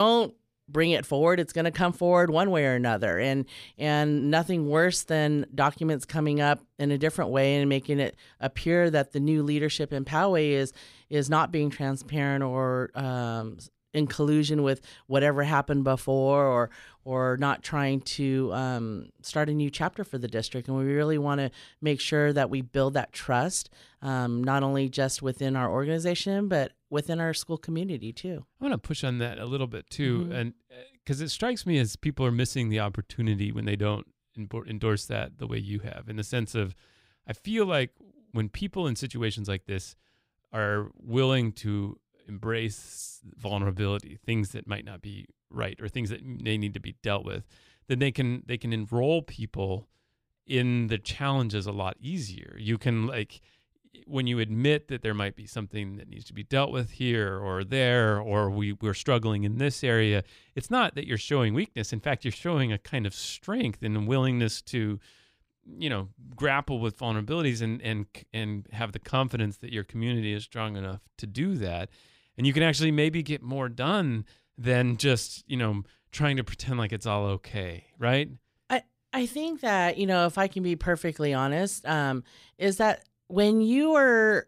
bring it forward it's going to come forward one way or another and and nothing worse than documents coming up in a different way and making it appear that the new leadership in Poway is is not being transparent or um in collusion with whatever happened before, or or not trying to um, start a new chapter for the district, and we really want to make sure that we build that trust, um, not only just within our organization, but within our school community too. I want to push on that a little bit too, mm-hmm. and because uh, it strikes me as people are missing the opportunity when they don't in- endorse that the way you have, in the sense of, I feel like when people in situations like this are willing to. Embrace vulnerability, things that might not be right or things that may need to be dealt with, then they can they can enroll people in the challenges a lot easier. You can like when you admit that there might be something that needs to be dealt with here or there, or we we're struggling in this area. It's not that you're showing weakness. In fact, you're showing a kind of strength and willingness to, you know, grapple with vulnerabilities and and and have the confidence that your community is strong enough to do that and you can actually maybe get more done than just, you know, trying to pretend like it's all okay, right? I I think that, you know, if I can be perfectly honest, um, is that when you're were-